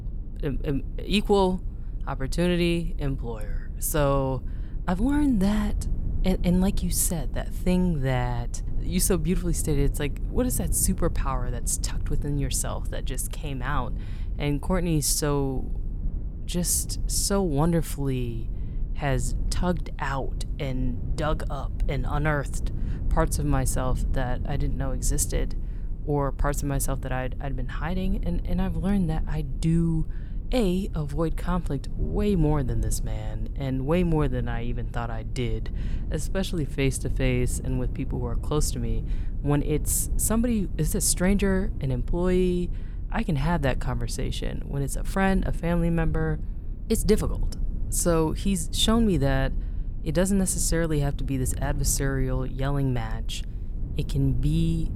um, equal opportunity employer. So I've learned that and, and like you said that thing that you so beautifully stated it's like what is that superpower that's tucked within yourself that just came out and Courtney so just so wonderfully has tugged out and dug up and unearthed parts of myself that i didn't know existed or parts of myself that i'd, I'd been hiding and, and i've learned that i do a avoid conflict way more than this man and way more than i even thought i did especially face to face and with people who are close to me when it's somebody is a stranger an employee i can have that conversation when it's a friend a family member it's difficult so he's shown me that it doesn't necessarily have to be this adversarial yelling match. It can be